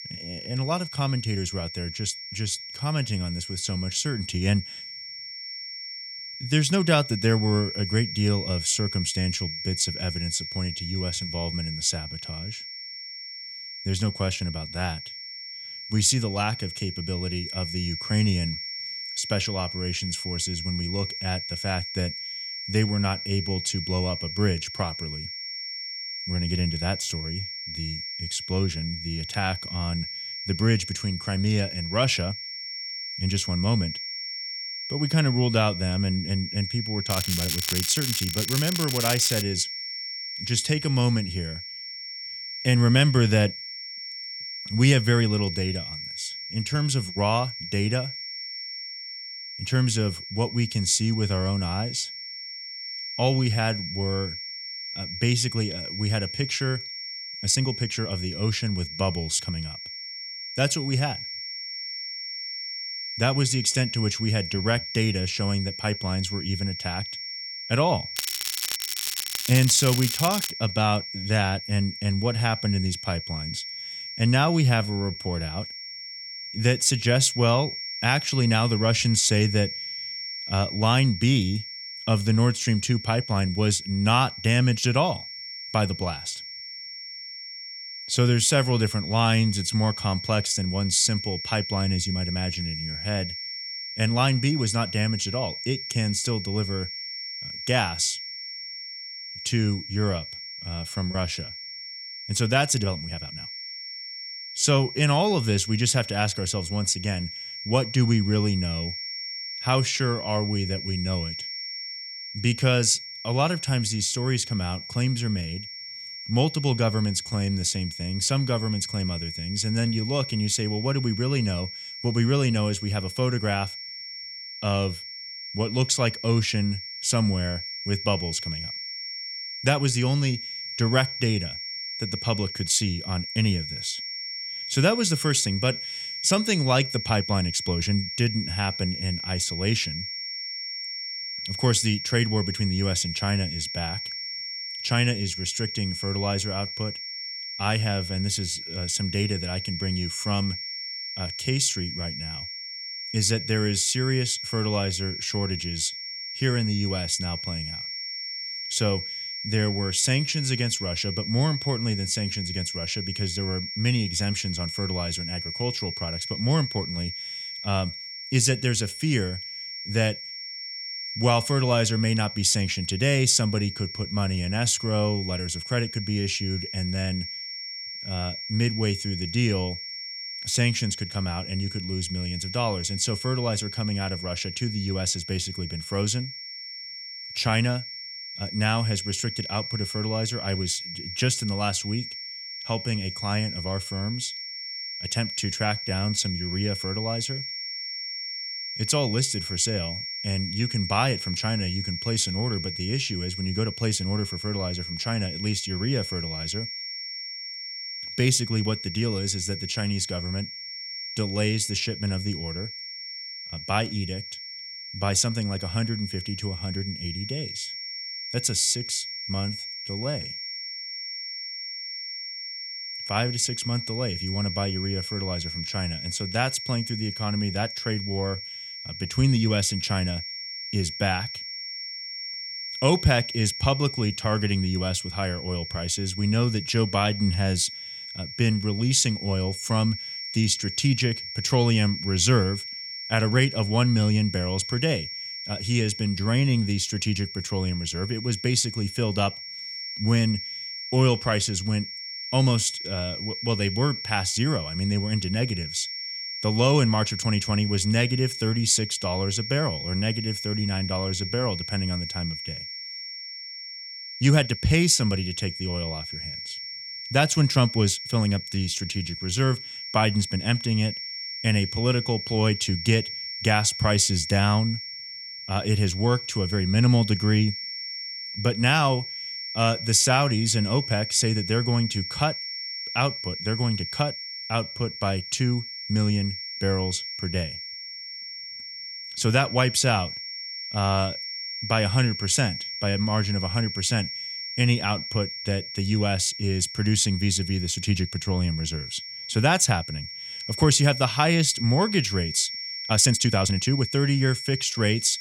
And a lot of commentators were out there just, just commenting on this with so much certainty. And there's no doubt that there were a great deal of circumstantial bits of evidence that pointed to U.S. involvement in the sabotage. There's no question about that. We see the lack of capability of the Ukrainian special operations forces when we look at the fact that they were not able to blow up a bridge properly. We're gonna get into that story. The explosion the attack on the bridge between Crimea and Russia in just one moment but we kind of ruled out them and, and and people were talking about it with great certainty but remember what i said is just take a moment here and remember that we have very little data on this in terms of raw data in terms of what we can see with our own eyes all we had were uh, basically uh, we had a picture a single picture of the ocean with bubbles coming up. That's what we had. That was the extent to which we had direct data showing that pipelines were even attacked, at all. And so we talk about that and and what happened in these pipelines. And now we have a report out that suggests, well, actually, now the Russians say that uh, line B of the Nord Stream Two pipeline was not damaged at all by the blast so there's several different lines it's more complex than one simple pipeline as you might imagine in your head and line b was not damaged at all it can still deliver gas to europe uh, from russia and so that's a development we have out now so in all of this we just have to ask ourselves once again what do we really know how sure are we that we know it because a lot of times these stories come out claims are made Multiple governments claim the same thing. Some governments claim other things. And then you look and you say, well, what do we really know? What we really know is we have a photograph of what looks like ocean somewhere with bubbles coming up. That was the only direct data that the public could see on any of this. So that was the first thing. But something like the pipeline explosion didn't happen in isolation. Of course, the trade war between the US and China is back. China is restricting fertilizer output. I have, and this is uh, some data that I can bring you from uh, K Street right now, is that there is serious fertilizer shortages here in the US now playing out. So there were sanctions against Russia, but more importantly than sanctions against Russia, because there were many exemptions on fertilizer and agricultural products, but more importantly, um, is that there's a fear that. While fertilizer may not be sanctioned today, somebody could put money in escrow, letters of credit could be issued, and then uh, midway through the deal, sanctions could come out and you could lose millions of dollars. And so fertilizer coming out of Russia to the US has basically been frozen. China uh, now has restricted output of fertilizer. I was just in the last week helping a client of our firm's attempt to track down some urea fertilizer, it's all listed for sale. And you can buy it from China, you can place an order. But the issue is when you go to place an order for fertilizer from China, at least urea fertilizer, basically what the deal is is that the Chinese government delays the shipment of the order uh, by edict by something like 150 to 180 days. That's a six month delay. Five to six month delay if you want to buy urea fertilizer from China. And so that's playing through the economy, that trade war uh, between the US and China. Is back. OPEC is publicly targeting the U.S. with higher oil prices. We know that Joe Biden has uh, been releasing oil from the Strategic Petroleum Reserve at a rate of 1 million barrels per day. Uh, he has been draining the Strategic Petroleum Reserve. It was basically filled up when oil prices went almost, uh, well, they were past zero. I mean, they were into negatives the low in march of 2020 was negative $36 a barrel, or negative $39 a barrel depending on the time of day. you had to pay somebody to take the oil off your hands. that's when trump was filling up the strategic reserve. biden's been emptying it in a political ploy to get gas prices down. Uh, it has worked to a very minimal degree. but now uh, the saudis and opec say that they're going to cut output. they're going to cut output by 2 million. Barrels per day. So that wipes out uh, by 100%, by a margin of 100%, any output that the U.S. is producing vis a vis the strategic petroleum reserves. So that's happening. Of course, you have the highest mortgage rates uh, since 2002, with 30 year fixed rates